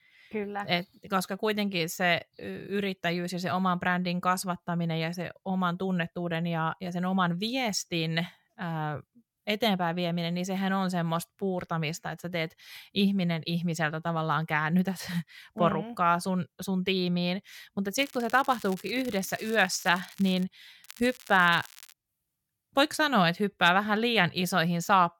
koska kuitenkin se yrittäjyys ja se oman brändin kasvattaminen ja se oman tunnettuuden ja, ja sen oman viestin, ää, eteenpäin vieminen, niin sehän on semmoista puurtamista, että sä teet ihminen ihmiseltä tavallaan käännytä porukkaa sun, sun tiimiin. Mutta sitten kun se tapahtuukin yhdessä yössä, niin hyppää voiko sanoa, että hyppää vähän liian isoihin